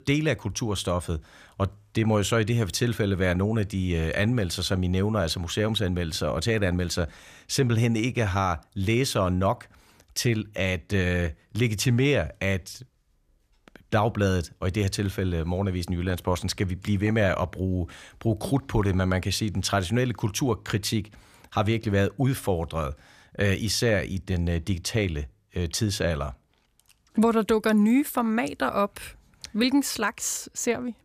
del af kulturstoffet, og det må jo så i det her tilfælde være nogle af de øh, anmeldelser, som I nævner, altså museumsanmeldelser og teateranmeldelser, simpelthen ikke har læsere nok til at øh, legitimere, at dagbladet, og i det her tilfælde Morgenavisen Jyllands Jyllandsposten, skal vi blive ved med at bruge, bruge krudt på det, men man kan sige, den traditionelle kulturkritik har virkelig været udfordret, især i den digitale tidsalder. Hvor der dukker nye formater op. Hvilken slags ser vi?